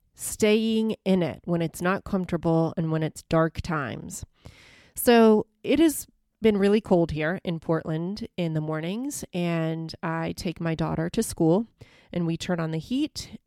staying in it when it's not comfortable and when it's dark times. So it is. Been really cold here in Portland in the mornings, and I take my daughter to school and we turn on the heat.